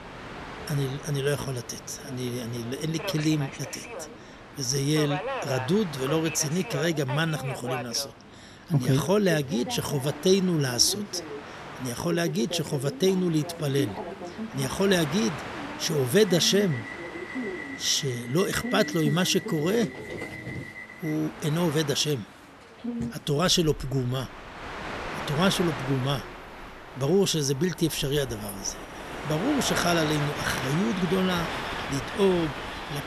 אני, אני לא יכול לתת. אני, אני, אין לי כלים לתת. וזה יהיה רדוד ולא רציני כרגע, מה אנחנו יכולים לעשות. Okay. אני יכול להגיד שחובתנו לעשות. אני יכול להגיד שחובתנו להתפלל. אני יכול להגיד שעובד השם שלא אכפת לו עם מה שקורה, הוא אינו עובד השם. התורה שלו פגומה. התורה שלו פגומה. ברור שזה בלתי אפשרי הדבר הזה. ברור שחל עלינו אחריות גדולה לדאוג